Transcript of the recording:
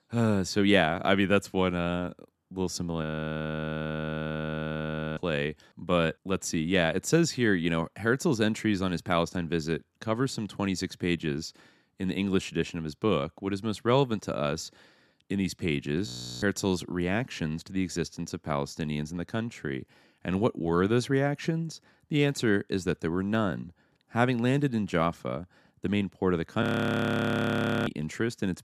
Uh, so, yeah, I mean, that's one uh, little similarity play. But let's see. Yeah, it says here, you know, Herzl's entries on his Palestine visit cover some 26 pages in the English edition of his book. What is most relevant to us. In these pages, Herzl's reactions to the existence of Palestinians in the country? And what were those reactions? The answer is that there were none. Having landed in Jaffa, the main port of the country, interest in its